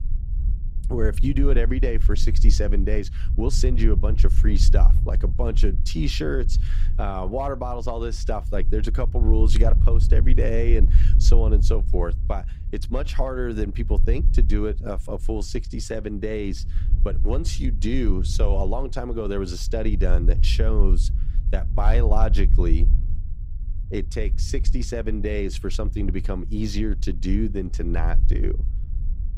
where, if you do it every day for 67 days, we'll send you a bunch of free stuff, like a bunch of t shirts, uh, water bottles, all this stuff. Like there's a couple rules you got to post every day and so on and so forth. But it's much harder than people think to do it a, f- a full 67 days. But once you do, so a long time ago, there was a study done that shows that biologically, it takes 67 days for something to become easier to do than to not do.